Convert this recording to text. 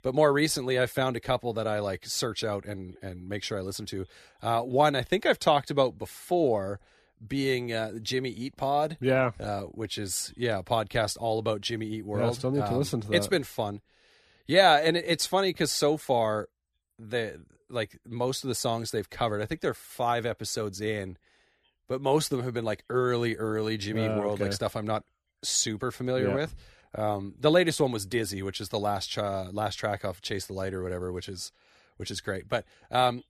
but more recently I've found a couple that I like search out and and make sure I listen to. Uh, one I think I've talked about before. Being uh, Jimmy Eat Pod, yeah, uh, which is yeah, a podcast all about Jimmy Eat World. Yeah, still need to um, listen to that. it's been fun, yeah, and it's funny because so far the like most of the songs they've covered, I think they're five episodes in, but most of them have been like early, early Jimmy uh, Eat World okay. like stuff I'm not super familiar yeah. with. Um, the latest one was Dizzy, which is the last tra- last track off Chase the Light or whatever, which is which is great. But um,